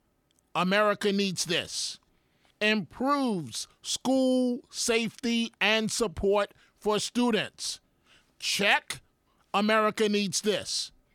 America needs this. Improves school safety and support for students. Check. America needs this